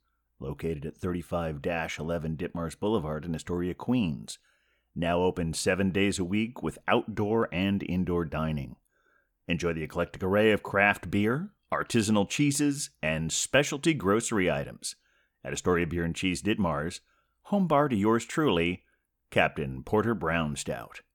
located at thirty-five eleven Ditmars Boulevard in Astoria, Queens. Now open seven days a week with outdoor and indoor dining. Enjoy the eclectic array of craft beer, artisanal cheeses, and specialty grocery items at Astoria Beer and Cheese Ditmars. Home bar to yours truly, Captain Porter Brown Stout.